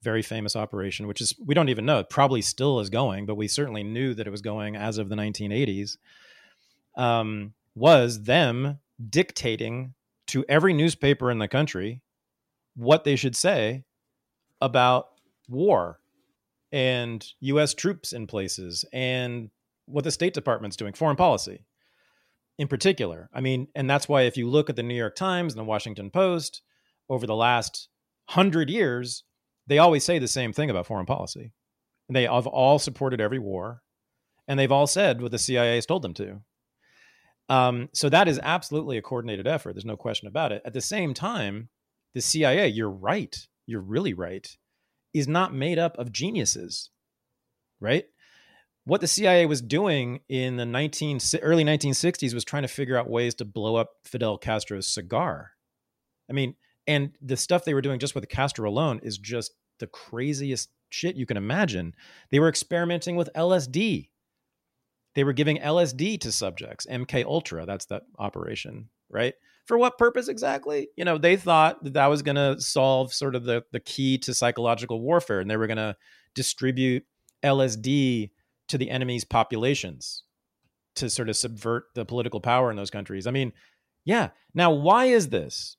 Very famous operation, which is, we don't even know, it probably still is going, but we certainly knew that it was going as of the 1980s, um, was them dictating to every newspaper in the country what they should say about war and US troops in places and what the State Department's doing, foreign policy in particular. I mean, and that's why if you look at the New York Times and the Washington Post over the last hundred years, they always say the same thing about foreign policy. And they have all supported every war and they've all said what the CIA has told them to. Um, so that is absolutely a coordinated effort. There's no question about it. At the same time, the CIA, you're right, you're really right, is not made up of geniuses, right? What the CIA was doing in the 19, early 1960s was trying to figure out ways to blow up Fidel Castro's cigar. I mean, and the stuff they were doing just with the Castro alone is just the craziest shit you can imagine. They were experimenting with LSD. They were giving LSD to subjects. MK Ultra—that's that operation, right? For what purpose exactly? You know, they thought that that was going to solve sort of the, the key to psychological warfare, and they were going to distribute LSD to the enemy's populations to sort of subvert the political power in those countries. I mean, yeah. Now, why is this?